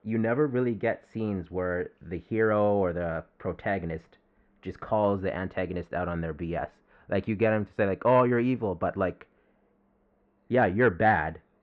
you never really get scenes where the hero or the protagonist just calls the antagonist out on their BS. Like you get him to say, like, Oh, you're evil, but like Yeah, you're bad